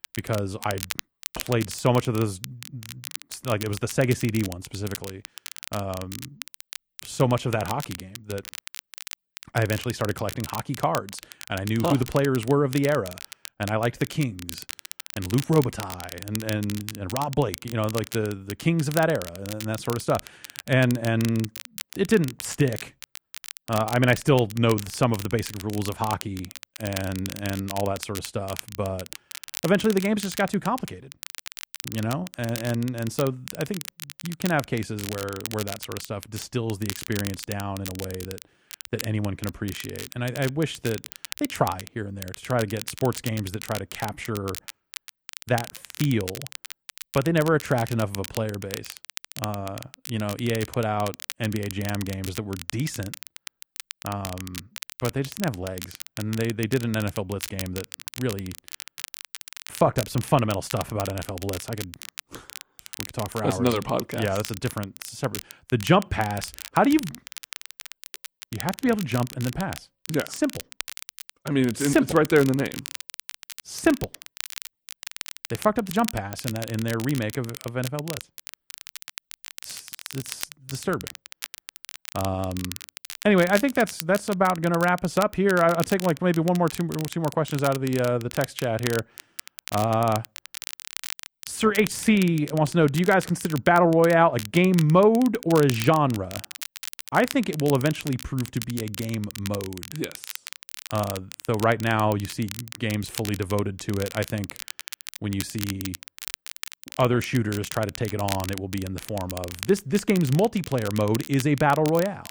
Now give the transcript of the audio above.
Because I played so much of those, like it was the Sega CD one specifically, um, so much of that hockey game that I eventually started collecting hockey cards, and I knew huh. who the players were of the era, and I liked the Kings. And Luke Robotai and, and and Rob Blake, you know, like the, the kings of that era and that sort of stuff. And and it didn't stick. Uh, I mean, I still know some of the basic rules of hockey and and all that sort of stuff, but eventually the games just got too complicated, you know? And, and, and so I think you can have cases where, where that sort of stuff distills the experience down in a way that, that anyone can appreciate. And I, I wish that they try here and there to try to get sports games that try to capture. That feel, but they never attract enough of a player base. Uh, you know, EA put out NBA Jam games that were decent, um, but they just didn't have legs. And they they did an NFL Blitz game that really fucked up some fundamental stuff about NFL Blitz. I could we could talk for that's hours. another podcast. Yeah, that's a different a separate. The jump pass. How do you you have to be able to jump and then pass? Yeah, simple. I mean, it's in, it's right there in the name. Simple. They fucked up the jump pass in that in their remake of, of NFL Blitz. It's it's disturbing. Um. Anyway, I think that's that's about gonna wrap us up here. I, I'll take like maybe one more two more two more questions out of the uh, the text chat here. Uh, Sir HC wants to know: Do you guys consider Battle Royale a game mode or a genre? I think it will eventually prove to be a game mode. Yes. Uh. Though right now you see games fully devoted to it. I think. When you see other shooters try to take it on, it will be in the form of this this game's multiplayer mode is a battle